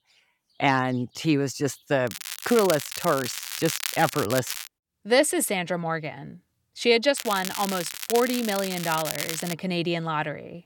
and he was just the coolest horse, just effortless. This is Sandra Morgan. She had just won almost $40 million in a Canadian lottery.